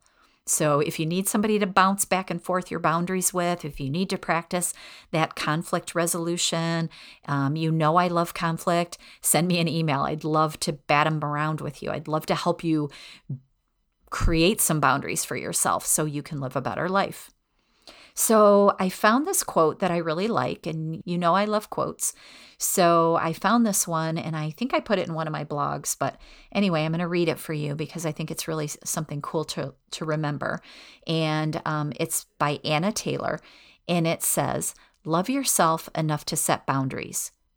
So, if you need somebody to bounce back and forth your boundaries with, if you need to practice that conflict resolution, um, you know I love conflict, send me an email. I'd love to bat them around with you. I'd love to help you create some boundaries for yourself so you can live a better life. So, I found this quote that I really like, and you know I love quotes. So, I found this one, and I think I put it in one of my blogs, but anyway, I'm gonna read it for you because I think it's really something cool to, to remember. And um, it's by Anna Taylor, and it says, Love yourself enough to set boundaries.